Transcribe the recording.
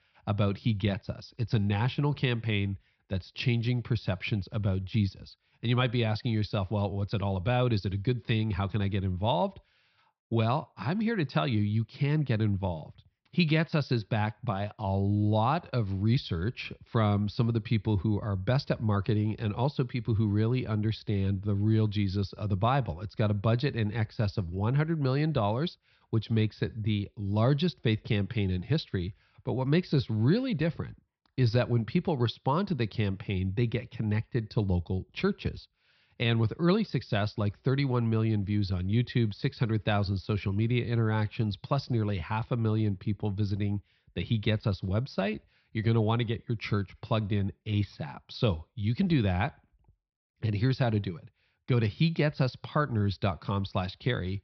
about he gets us. It's a national campaign that's changing perceptions about jesus and you might be asking yourself well what's it all about is it a good thing how can i get involved well i'm here to tell you you can get involved he gets us his back by a lot of research from some of the people who are best at marketing and also people who really understand the real jesus of the bible it's got a budget in excess of 100 million dollars which makes it the largest faith campaign in history but what makes this really different is that when people respond to the campaign they get connected to local churches and with early success like 31 million views on youtube 600000 social media interactions plus nearly half a million people visiting the he gets us website you're going to want to get your church plugged in asap so you can do that and here's how to do it go to hegetsuspartners.com slash carry